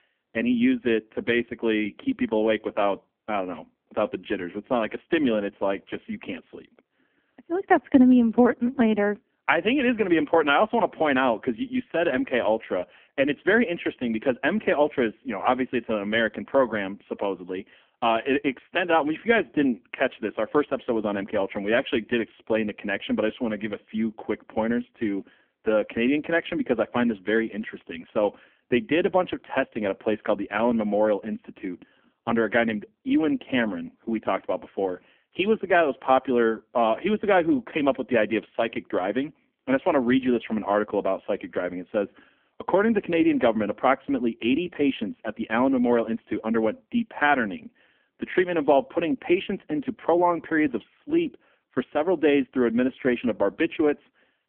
and he used it to basically keep people awake without i don't know without the jitters it's not like a stimulant it's like just you can't sleep i feel like that's going to be important later i think it is going to be important i also want to point out because you said mk ultra and it's very interesting because mk ultra is you know obviously it's an american program supposedly uh it extend out and if you guys didn't catch this our first episode was on mk ultra and we actually did explain the connection but i just want to give a few quick pointers to the canadian connection because i find this very interesting so they did a bunch of testing at a place called the Allen Memorial Institute under a guy named Ewan Cameron, who we talked about before. He was the guy that was popular. Uh, he was the guy who came up with the idea of psychic driving. And I just want to read you this from an article about psychic driving. It says, according to the Canadian government, approximately 80 patients at the Allen Memorial Institute underwent depatterning. The treatment involved putting patients into prolonged periods of sleep for several days through administration of barbiturates